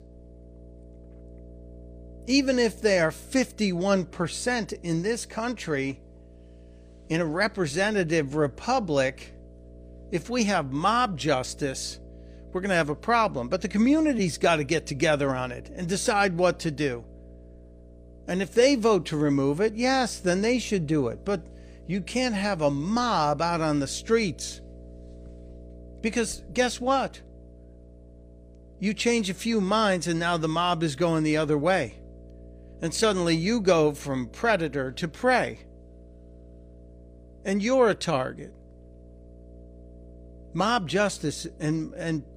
Even if they are 51% in this country. In a representative republic, if we have mob justice, we're going to have a problem. But the community's got to get together on it and decide what to do. And if they vote to remove it, yes, then they should do it. But you can't have a mob out on the streets. Because guess what? You change a few minds, and now the mob is going the other way. And suddenly you go from predator to prey. And you're a target. Mob justice and, and